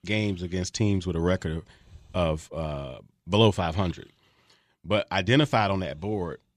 games against teams with a record of uh, below 500. but identified on that board